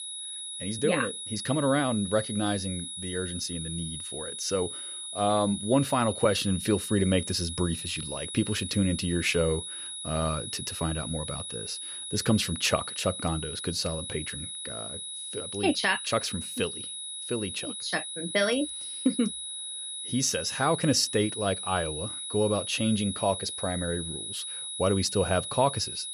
and he's doing yeah. it. He's coming around, recognizing the urgency and the need for it. So, um, one final question. And feel free to make this as brief as you'd like. People should tune into your show, uh, to, to find out more about this. This comes from Chuck. Chuck Gondos, good solid patron. Guy, I believe hey, Chuck. Chuck's from Philly. Philly Chuck. Hey, Chuck from Philly. He says, "How can a state like Iowa go about changing caucus primary rules? Why do we still have caucuses?